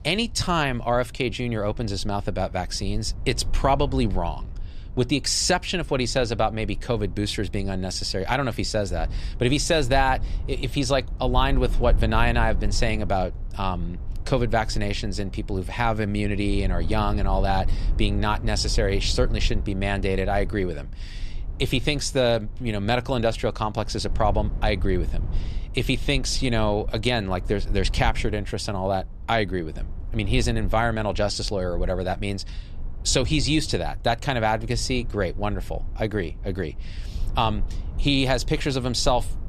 Any time RFK Jr. opens his mouth about vaccines, it's probably wrong, with the exception of what he says about maybe COVID boosters being unnecessary. I don't know if he says that, but if he says that, if he's like aligned with what Vinay and I have been saying about um, COVID vaccinations and people who have immunity and are young and all that being not necessary, certainly shouldn't be mandated. I agree with him. If he thinks the you know medical industrial complex is a problem, I agree with him. If he thinks you know again like there's there's captured interest and all that. I agree with him. I mean, he's an environmental justice lawyer or whatever that means. So he's used to that. That kind of advocacy, great, wonderful. I agree, agree. Um, he has pictures of himself